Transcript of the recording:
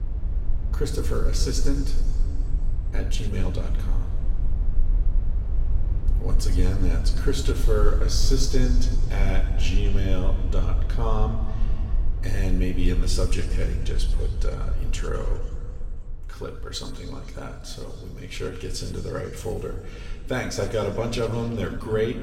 christopher Assistant at gmail.com once again that's christopher Assistant at gmail.com and maybe in the subject heading just put uh, intro Clip or something like that, so we make sure it gets into the right folder. Thanks. I've got a bunch of them, they're great.